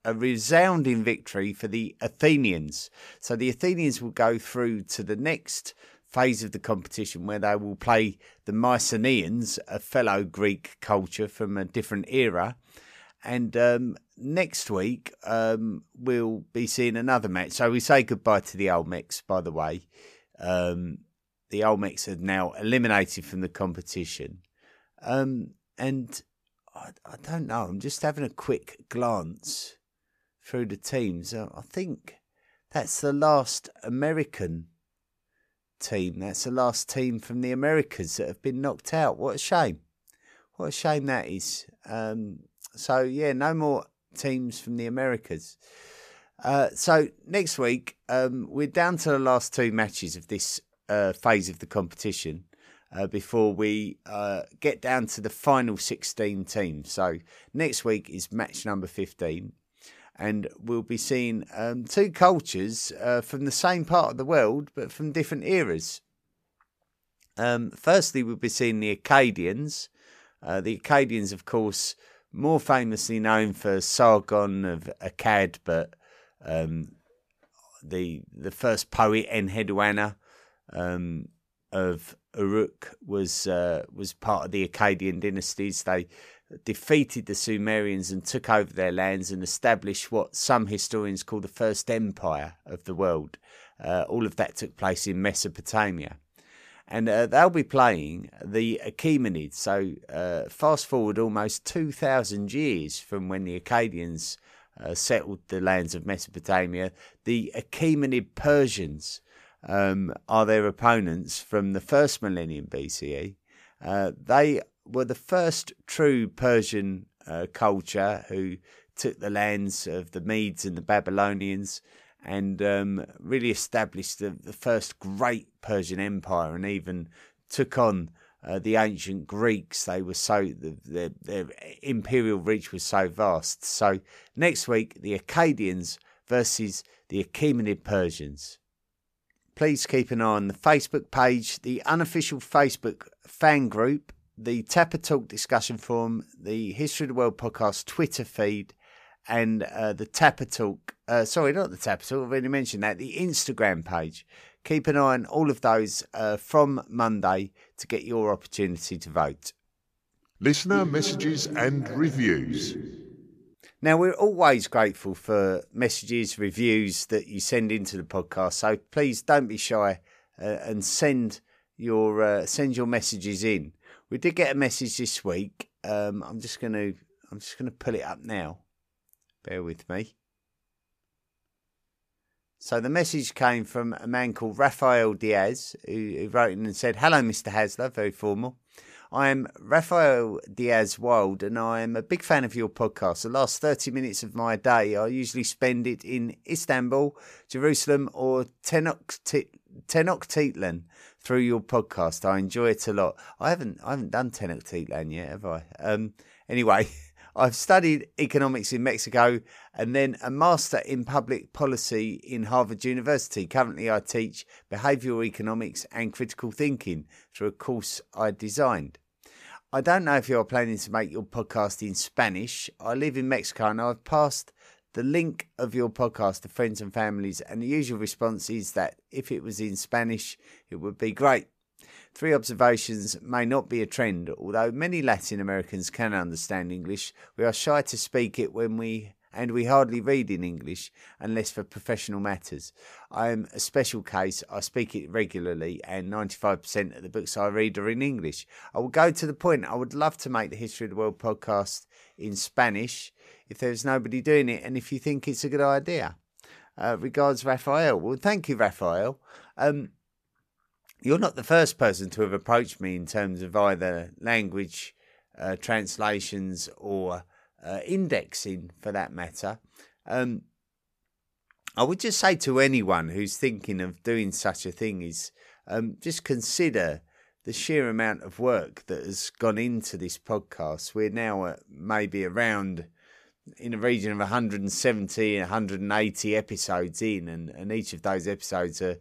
a resounding victory for the Athenians. So the Athenians will go through to the next phase of the competition, where they will play the Mycenaeans, a fellow Greek culture from a different era. And um, next week um, we'll be seeing another match. So we say goodbye to the old mix, by the way. Um, the Olmecs are now eliminated from the competition. Um, and I, I don't know, I'm just having a quick glance through the teams. I think that's the last American team. That's the last team from the Americas that have been knocked out. What a shame. What a shame that is. Um, so, yeah, no more teams from the Americas. Uh, so, next week, um, we're down to the last two matches of this. Uh, phase of the competition uh, before we uh, get down to the final sixteen teams. So next week is match number fifteen, and we'll be seeing um, two cultures uh, from the same part of the world but from different eras. Um, firstly, we'll be seeing the Akkadians. Uh, the Akkadians, of course, more famously known for Sargon of Akkad, but um, the the first poet Enheduanna. Um, of Uruk was uh, was part of the Akkadian dynasties. They defeated the Sumerians and took over their lands and established what some historians call the first empire of the world. Uh, all of that took place in Mesopotamia. And uh, they'll be playing the Achaemenids. So, uh, fast forward almost 2,000 years from when the Akkadians uh, settled the lands of Mesopotamia, the Achaemenid Persians. Um, are their opponents from the first millennium BCE? Uh, they were the first true Persian uh, culture who took the lands of the Medes and the Babylonians and um, really established the, the first great Persian empire. And even took on uh, the ancient Greeks. They were so their, their imperial reach was so vast. So next week, the Akkadians versus the Achaemenid Persians. Please keep an eye on the Facebook page, the unofficial Facebook fan group, the Tapper Talk discussion forum, the History of the World Podcast Twitter feed, and uh, the Tapper Talk uh, sorry, not the Tapper Talk, I've already mentioned that, the Instagram page. Keep an eye on all of those uh, from Monday to get your opportunity to vote. Listener messages and reviews. Now, we're always grateful for messages, reviews that you send into the podcast. So please don't be shy uh, and send your, uh, send your messages in. We did get a message this week. Um, I'm just going to pull it up now. Bear with me. So the message came from a man called Rafael Diaz who, who wrote in and said, Hello, Mr. Hasler. Very formal. I am Rafael Diaz Wild and I am a big fan of your podcast. The last thirty minutes of my day, I usually spend it in Istanbul, Jerusalem, or Tenochtit- Tenochtitlan through your podcast. I enjoy it a lot. I haven't, I haven't done Tenochtitlan yet, have I? Um. Anyway. I've studied economics in Mexico and then a master in public policy in Harvard University. Currently I teach behavioral economics and critical thinking through a course I designed. I don't know if you're planning to make your podcast in Spanish. I live in Mexico and I've passed the link of your podcast to friends and families and the usual response is that if it was in Spanish it would be great three observations may not be a trend although many latin americans can understand english we are shy to speak it when we and we hardly read in english unless for professional matters i'm a special case i speak it regularly and 95% of the books i read are in english i will go to the point i would love to make the history of the world podcast in spanish if there's nobody doing it and if you think it's a good idea uh, regards rafael well thank you rafael um you're not the first person to have approached me in terms of either language uh, translations or uh, indexing for that matter. Um, i would just say to anyone who's thinking of doing such a thing is um, just consider the sheer amount of work that has gone into this podcast. we're now at maybe around. In a region of 170, 180 episodes, in and and each of those episodes are